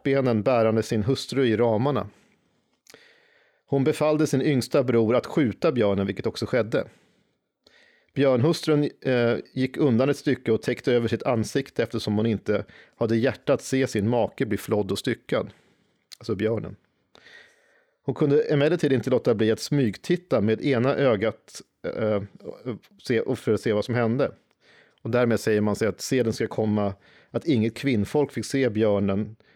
bärande sin hustru i ramarna. Hon befallde sin yngsta bror att skjuta björnen, vilket också skedde. Björnhustrun eh, gick undan ett stycke och täckte över sitt ansikte eftersom hon inte hade hjärta att se sin make bli flodd och styckad. Alltså björnen. Hon kunde emellertid inte låta bli att smygtitta med ena ögat för att se vad som hände. Och därmed säger man sig att seden ska komma att inget kvinnfolk fick se björnen